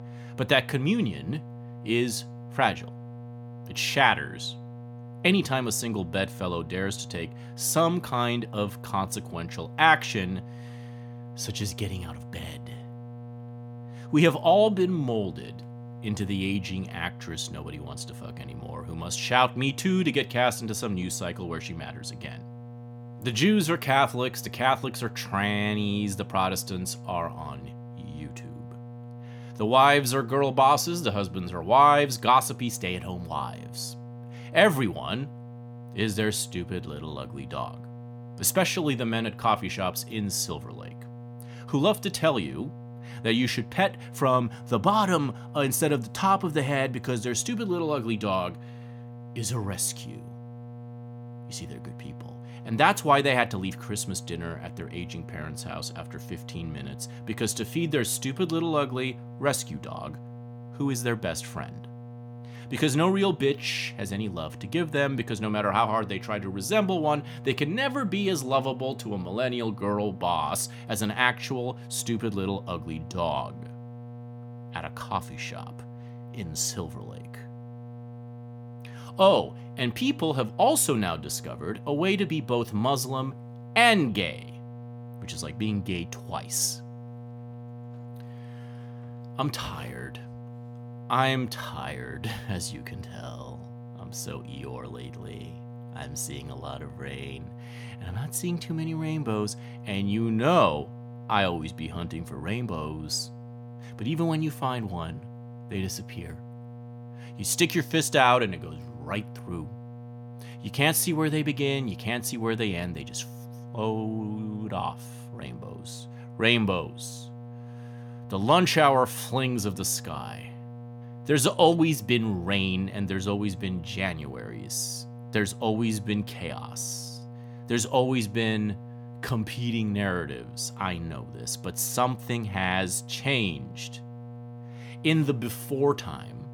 But that communion is fragile, it shatters time a single bedfellow dares to take some kind of consequential action, such as getting out of bed. We have all been molded into the aging actress nobody wants to fuck anymore, who must shout me too to get cast into some news cycle where she matters again. The Jews are Catholics, the Catholics are trannies, the Protestants are on YouTube. The wives are girl bosses, the husbands are wives, gossipy stay-at-home wives. Everyone is their stupid little ugly dog, especially the men at coffee shops in Silver Lake, who love to tell you that you should pet from the bottom instead of the top of the head because their stupid little ugly dog is a rescue. You see, they're good people. And that's why they had to leave Christmas dinner at their aging parents' house after 15 minutes because to feed their stupid little ugly rescue dog, who is their best friend. Because no real bitch has any love to give them, because no matter how hard they try to resemble one, they can never be as lovable to a millennial girl boss as an actual stupid little ugly dog at a coffee shop in Silver Lake. Oh, and people have also now discovered a way to be both Muslim and gay, which is like being gay twice. I'm tired. I'm tired, as you can tell. I'm so Eeyore lately. I'm seeing a lot of rain, and I'm not seeing too many rainbows. And you know, I always be hunting for rainbows. But even when you find one, they disappear. You stick your fist out, and it goes right through. You can't see where they begin, you can't see where they end. They just float off rainbows. Rainbows. The lunch hour flings of the sky. There's always been rain and there's always been Januaries. There's always been chaos. There's always been competing narratives. I know this, but something has changed. In the before time,